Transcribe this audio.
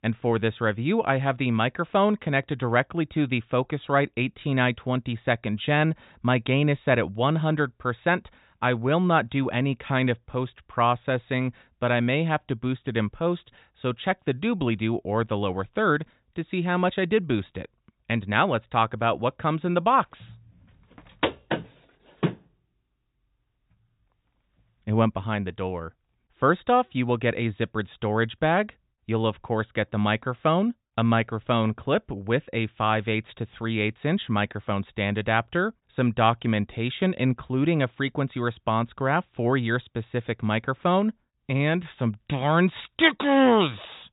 And for this review, I have the microphone connected directly to the Focusrite 18i 22nd gen. My gain is set at 100%. I will not do any kind of post processing, but I may have to boost it in post, so check the doobly doo or the lower third to see how much I did boost it. And now let's talk about what comes in the box. It went behind the door. First off, you will get a zippered storage bag. You'll of course get the microphone, a microphone clip with a 5/8 to 38 inch microphone stand adapter, some documentation including a frequency response graph for your specific microphone, and some darn stickers!